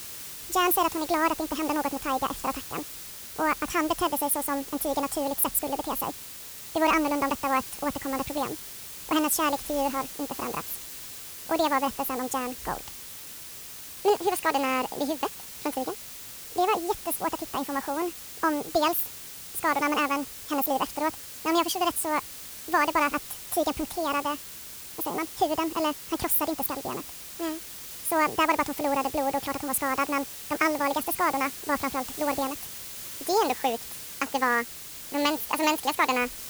Jan säger att hon är glad att det inte hände något med Taiga efter attacken och att han betedde sig så som en tiger naturligt sett skulle bete sig. Det vore annorlunda om detta var ett återkommande problem. Och hennes kärlek till djur har inte förändrats. Och Det var berättelsen om Jan Gold. Men hur var skadorna vid huvudet från tigen? Det var jättesvårt att hitta information om dels skadorna men även hennes liv efteråt. Men om jag förstod det rätt så var det bara att tigen punkterade vad säger man, huden, eller han krossade inte skallbenet. Nej. Så där var det bara att hon förlorade blod och klart att hon var skadad. Men de allvarligaste skadorna var framförallt lårbenet. Det är ändå sjukt att det var de mänsk- alltså mänskliga skadorna